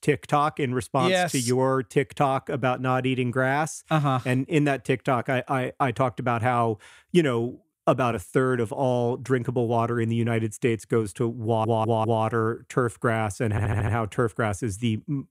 TikTok in response yes. to your TikTok about not eating grass, uh-huh. and in that TikTok, I, I I talked about how you know about a third of all drinkable water in the United States goes to water turf grass, and how turf grass is the